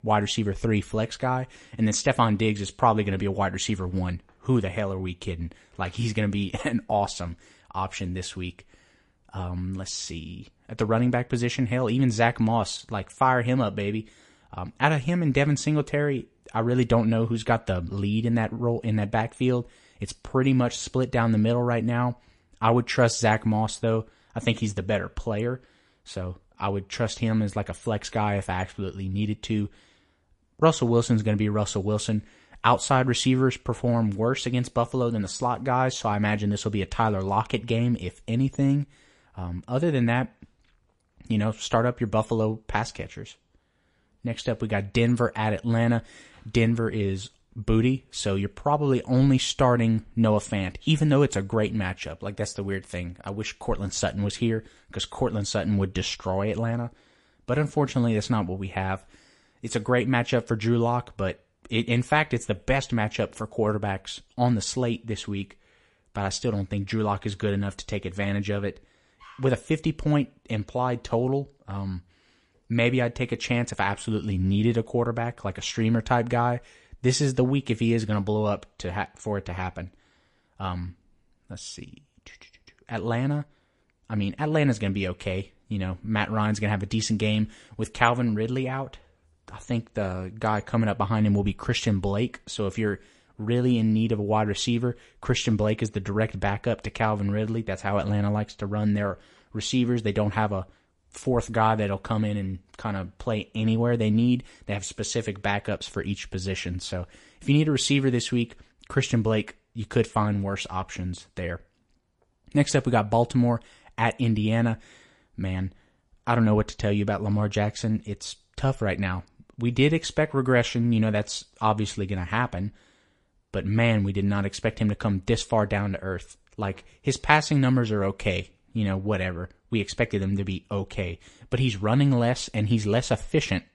wide receiver three flex guy. And then Stefan Diggs is probably going to be a wide receiver one. Who the hell are we kidding? Like he's going to be an awesome option this week. Um, let's see at the running back position. Hell, even Zach Moss, like fire him up, baby. Um, out of him and Devin Singletary, I really don't know who's got the lead in that role in that backfield. It's pretty much split down the middle right now. I would trust Zach Moss though. I think he's the better player, so I would trust him as like a flex guy if I absolutely needed to. Russell Wilson is going to be Russell Wilson. Outside receivers perform worse against Buffalo than the slot guys, so I imagine this will be a Tyler Lockett game, if anything. Um, other than that, you know, start up your Buffalo pass catchers. Next up, we got Denver at Atlanta. Denver is Booty, so you're probably only starting Noah Fant, even though it's a great matchup. Like that's the weird thing. I wish Cortland Sutton was here because Cortland Sutton would destroy Atlanta, but unfortunately that's not what we have. It's a great matchup for Drew Lock, but it, in fact it's the best matchup for quarterbacks on the slate this week. But I still don't think Drew Lock is good enough to take advantage of it with a 50 point implied total. Um, maybe I'd take a chance if I absolutely needed a quarterback like a streamer type guy. This is the week if he is gonna blow up to ha- for it to happen. Um, let's see, Atlanta. I mean, Atlanta's gonna be okay. You know, Matt Ryan's gonna have a decent game with Calvin Ridley out. I think the guy coming up behind him will be Christian Blake. So if you're really in need of a wide receiver, Christian Blake is the direct backup to Calvin Ridley. That's how Atlanta likes to run their receivers. They don't have a. Fourth guy that'll come in and kind of play anywhere they need. They have specific backups for each position. So if you need a receiver this week, Christian Blake, you could find worse options there. Next up, we got Baltimore at Indiana. Man, I don't know what to tell you about Lamar Jackson. It's tough right now. We did expect regression. You know, that's obviously going to happen. But man, we did not expect him to come this far down to earth. Like his passing numbers are okay. You know, whatever. We expected him to be okay. But he's running less and he's less efficient